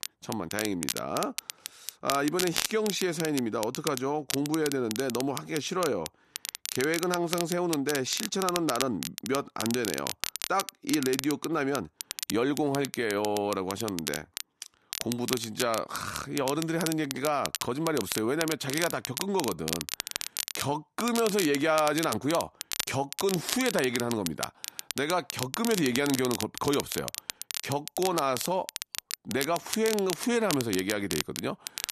천만 다행입니다. 아, 이번엔 희경 씨의 사연입니다. 어떡하죠? 공부해야 되는데 너무 하기가 싫어요. 계획은 항상 세우는데 실천하는 날은 몇안 되네요. 딱이 라디오 끝나면 열공할게요. 라고 하셨는데. 공부도 진짜 하, 이 어른들이 하는 얘기가 거짓말이 없어요. 왜냐하면 자기가 다 겪은 거거든. 겪으면서 얘기하지는 않고요. 겪은 후에 다 얘기를 하는 겁니다. 내가 겪으면서 얘기하는 경우는 거의 없어요. 겪고 나서 내가 후행 후회를 하면서 얘기하게 돼 있거든요.